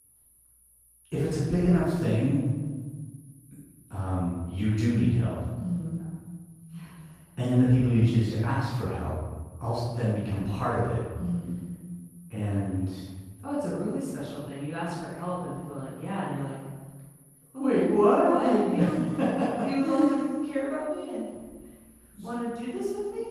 if it's a big enough thing um you do need help mm-hmm. yeah and then the people you choose to ask for help also then become part of it mm-hmm. and oh it's a really special thing you ask for help and people are like yeah and you're like oh, wait what, what? you you love and care about me and want to do this with me